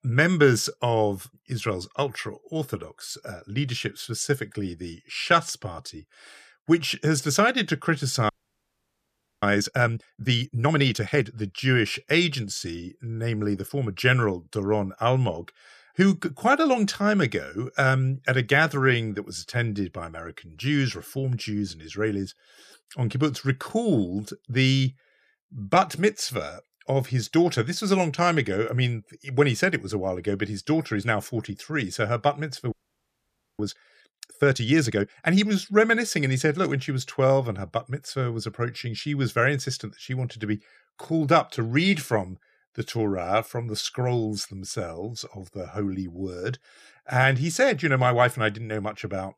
members of Israel's ultra orthodox uh, leadership, specifically the Shas party, which has decided to criticize, um, the nominee to head the Jewish agency, namely the former general Doron Almog, who, quite a long time ago, um, at a gathering that was attended by American Jews, Reform Jews, and Israelis on kibbutz, recalled the bat mitzvah of his daughter. This was a long time ago, I mean, when he said it was a while ago, but his daughter is now 43, so her bat mitzvah was. Thirty years ago, and he was reminiscing, and he said, "Look, when she was twelve and her bat mitzvah was approaching, she was very insistent that she wanted to be called up to read from the Torah, from the scrolls themselves of the Holy Word." And he said, "You know, my wife and I didn't know much about